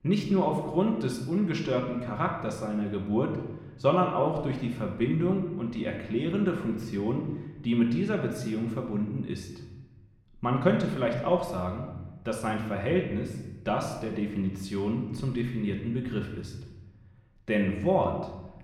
nicht nur aufgrund des ungestörten Charakters seiner Geburt, sondern auch durch die Verbindung und die erklärende Funktion, die mit dieser Beziehung verbunden ist. Man könnte vielleicht auch sagen, dass sein Verhältnis das der Definition zum definierten Begriff ist. Denn Wort